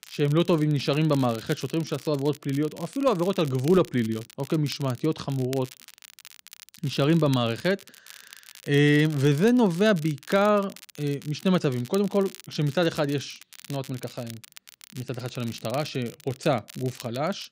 שהם לא טובים נשארים במערכת, שוטרים שעשו עבירות פליליות או אפילו עבירות על גבול הפליליות, אוקיי, משמעתיות חמורות, נשא� וזה נובע בעיקר משני מצבים קודם כל שמצד אחד יש תנועות מלקחיים מצד אחד של המשטרה שרוצה גוף חלש